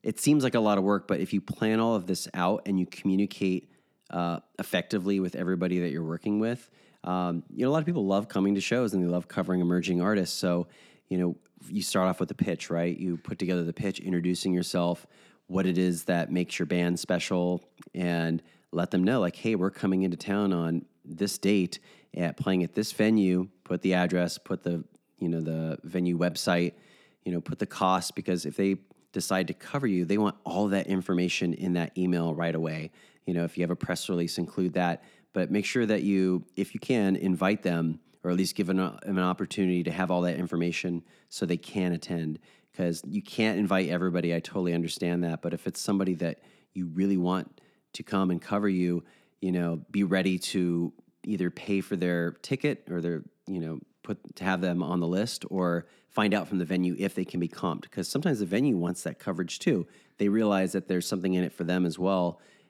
it seems like a lot of work, but if you plan all of this out and you communicate uh, effectively with everybody that you're working with, um, you know, a lot of people love coming to shows and they love covering emerging artists. So you know, you start off with the pitch, right? You put together the pitch, introducing yourself, what it is that makes your band special, and let them know, like, hey, we're coming into town on this date at playing at this venue put the address put the you know the venue website you know put the cost because if they decide to cover you they want all that information in that email right away you know if you have a press release include that but make sure that you if you can invite them or at least give them an, an opportunity to have all that information so they can attend because you can't invite everybody i totally understand that but if it's somebody that you really want to come and cover you you know, be ready to either pay for their ticket or they you know put to have them on the list or find out from the venue if they can be comped because sometimes the venue wants that coverage too. They realize that there's something in it for them as well.